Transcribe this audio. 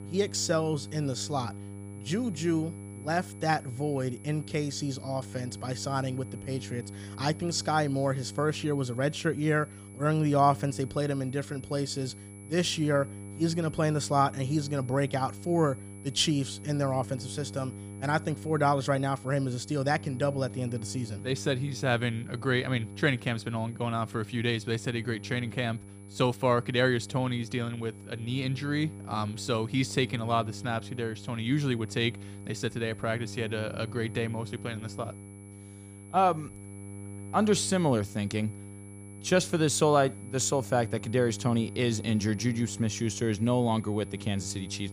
he excels in the slot. Juju left that void in Casey's offense by signing with the Patriots. I think Sky Moore, his first year was a redshirt year. Wearing the offense, they played him in different places. This year, he's going to play in the slot, and he's going to break out for the Chiefs in their offensive system. And I think $4 right now for him is a steal. That can double at the end of the season. They said he's having a great – I mean, training camp's been on going on for a few days, but they said a great training camp. So far, Kadarius Tony is dealing with a knee injury, um, so he's taking a lot of the snaps Kadarius Tony usually would take. They said today at practice he had a, a great day mostly playing in the slot. Um, under similar thinking, just for the sole, sole fact that Kadarius Tony is injured, Juju Smith-Schuster is no longer with the Kansas City